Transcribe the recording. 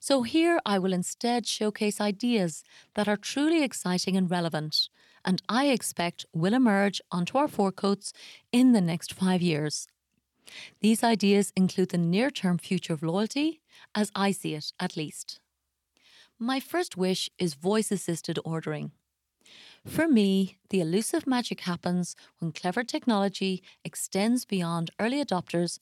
So here I will instead showcase ideas that are truly exciting and relevant and I expect will emerge onto our forecoats in the next five years. These ideas include the near term future of loyalty, as I see it at least. My first wish is voice assisted ordering for me the elusive magic happens when clever technology extends beyond early adopters